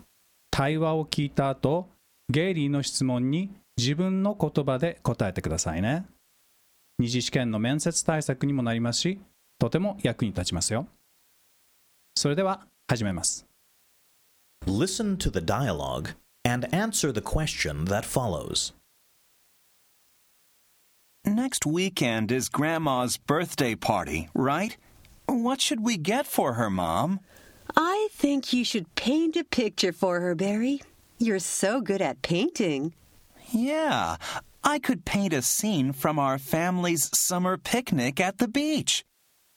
。対話を聞いた後、ゲイリーの質問に自分の言葉で答えてくださいね。二次試験の面接対策にもなりますし、とても役に立ちますよ。それでは始めます。Listen to the dialogue and answer the question that follows.Next weekend is grandma's birthday party, right?What should we get for her, Mom? I think you should paint a picture for her, Barry. You're so good at painting. Yeah, I could paint a scene from our family's summer picnic at the beach.